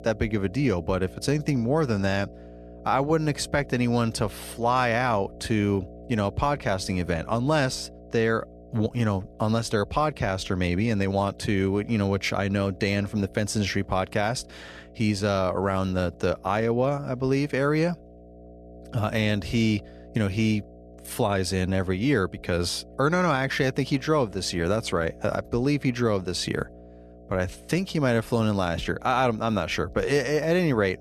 that big of a deal. But if it's anything more than that, I wouldn't expect anyone to fly out to you know a podcasting event unless they're you know unless they're a podcaster maybe and they want to you know which I know Dan from the Fence Industry Podcast, he's uh, around the the Iowa I believe area, uh, and he you know he flies in every year because or no no actually i think he drove this year that's right i, I believe he drove this year but i think he might have flown in last year i i'm, I'm not sure but it, it, at any rate